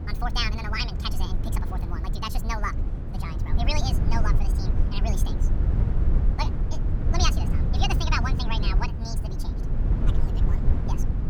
on fourth down, and then the lineman catches it and picks up a fourth and one. Like, dude, that's just no luck for the Giants, bro. It really is no luck for this team, and it really stinks. Like, it, let me ask you this, Tom. If you had to think about one thing right now, what needs to be changed? I can only pick one. Yes.